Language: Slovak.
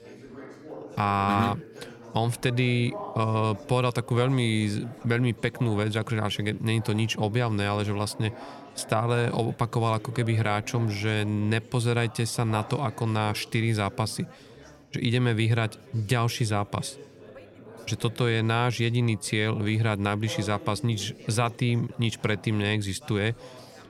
a mhm. On vtedy uh, povedal takú veľmi, veľmi peknú vec, že akože, není to nič objavné, ale že vlastne stále opakoval ako keby hráčom, že nepozerajte sa na to ako na štyri zápasy. Že ideme vyhrať ďalší zápas. Že toto je náš jediný cieľ, vyhrať najbližší zápas. Nič za tým, nič predtým tým neexistuje.